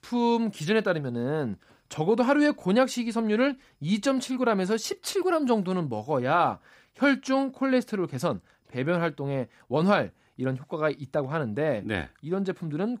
기준에 따르면은 적어도 하루에 곤약식이 섬유를 2.7g에서 17g 정도는 먹어야 혈중 콜레스테롤 개선, 배변 활동의 원활 이런 효과가 있다고 하는데 네. 이런 제품들은